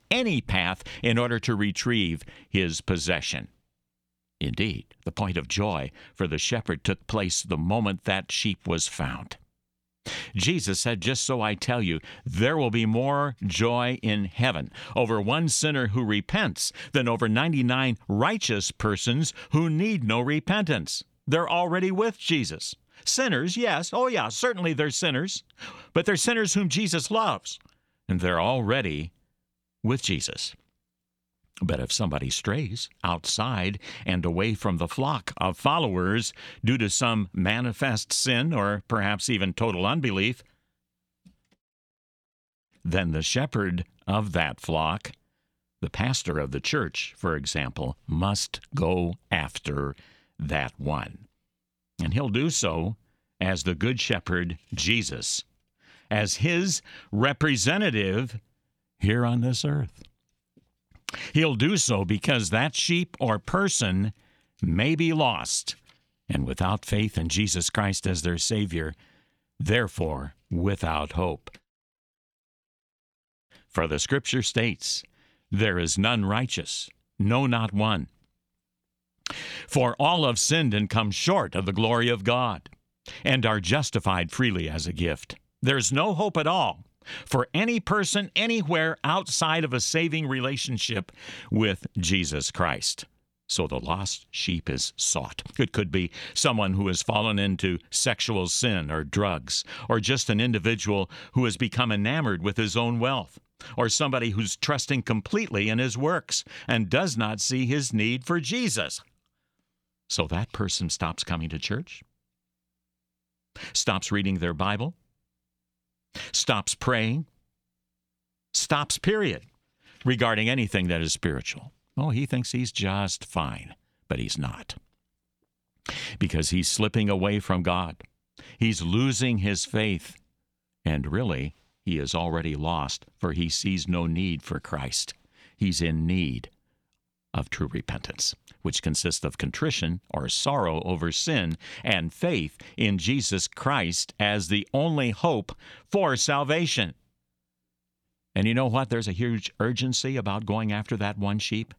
any path in order to retrieve his possession. Indeed, the point of joy for the shepherd took place the moment that sheep was found. Jesus said, Just so I tell you, there will be more joy in heaven over one sinner who repents than over 99 righteous persons who need no repentance. They're already with Jesus. Sinners, yes. Oh, yeah, certainly they're sinners. But they're sinners whom Jesus loves. And they're already with Jesus. But if somebody strays outside and away from the flock of followers due to some manifest sin or perhaps even total unbelief, then the shepherd of that flock, the pastor of the church, for example, must go after that one. And he'll do so as the Good Shepherd Jesus, as his representative here on this earth. He'll do so because that sheep or person may be lost and without faith in Jesus Christ as their Savior, therefore without hope. For the Scripture states, There is none righteous, no, not one. For all have sinned and come short of the glory of God and are justified freely as a gift. There's no hope at all. For any person anywhere outside of a saving relationship with Jesus Christ. So the lost sheep is sought. It could be someone who has fallen into sexual sin or drugs, or just an individual who has become enamored with his own wealth, or somebody who's trusting completely in his works and does not see his need for Jesus. So that person stops coming to church, stops reading their Bible, Stops praying, stops, period, regarding anything that is spiritual. Oh, he thinks he's just fine, but he's not. Because he's slipping away from God. He's losing his faith. And really, he is already lost, for he sees no need for Christ. He's in need. Of true repentance, which consists of contrition or sorrow over sin and faith in Jesus Christ as the only hope for salvation. And you know what? There's a huge urgency about going after that one sheep.